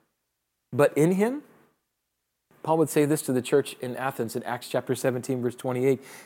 but in him paul would say this to the church in athens in acts chapter 17 verse 28